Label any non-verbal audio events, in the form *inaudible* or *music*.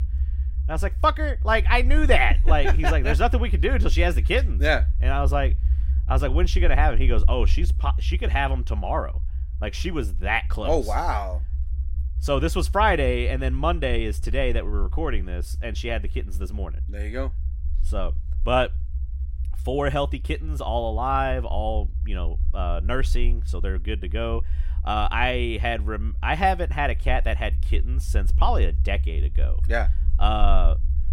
and i was like, fucker, like, i knew that. like, he's *laughs* like, there's nothing we could do until she has the kittens. yeah. and i was like, i was like, when's she going to have them? he goes, oh, she's po- she could have them tomorrow. like, she was that close. oh, wow. so this was friday, and then monday is today that we were recording this. and she had the kittens this morning. there you go so but four healthy kittens all alive all you know uh, nursing so they're good to go uh, i had rem- i haven't had a cat that had kittens since probably a decade ago yeah uh,